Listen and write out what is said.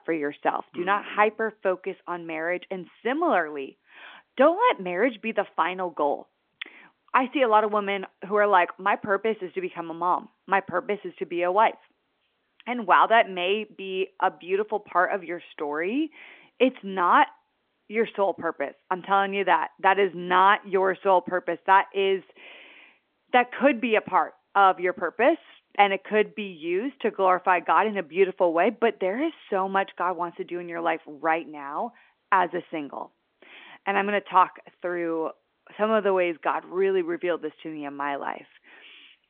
for yourself. Do mm-hmm. not hyper focus on marriage. And similarly, don't let marriage be the final goal. I see a lot of women who are like, my purpose is to become a mom, my purpose is to be a wife. And while that may be a beautiful part of your story, it's not your sole purpose. I'm telling you that. That is not your sole purpose. That is that could be a part of your purpose and it could be used to glorify God in a beautiful way, but there is so much God wants to do in your life right now as a single. And I'm going to talk through some of the ways God really revealed this to me in my life